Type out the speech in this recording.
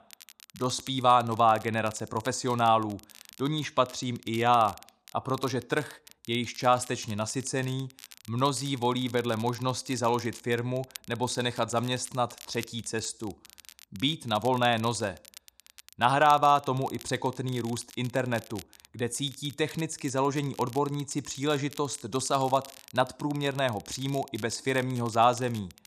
Dospívá nová generace profesionálů, do níž patřím i já, a protože trh. Je částečně nasycený, mnozí volí vedle možnosti založit firmu nebo se nechat zaměstnat třetí cestu. Být na volné noze. Nahrává tomu i překotný růst internetu, kde cítí technicky založení odborníci příležitost dosahovat nadprůměrného příjmu i bez firemního zázemí.